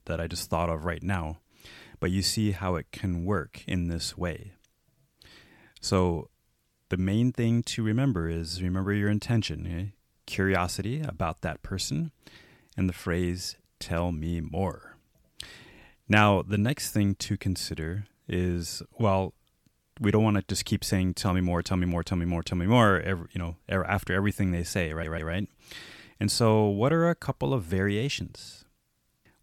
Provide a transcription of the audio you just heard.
that I just thought of right now, but you see how it can work in this way. So, the main thing to remember is remember your intention, eh? curiosity about that person, and the phrase, tell me more. Now, the next thing to consider is well we don't want to just keep saying tell me more tell me more tell me more tell me more every you know after everything they say right and so what are a couple of variations